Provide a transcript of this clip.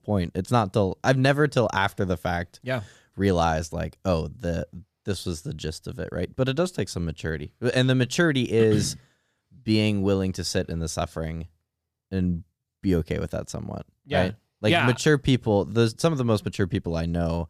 point. It's not till I've never till after the fact, yeah, realized like, oh, the this was the gist of it, right? But it does take some maturity, and the maturity is being willing to sit in the suffering and be okay with that. Somewhat, yeah. right? Like yeah. mature people, the some of the most mature people I know.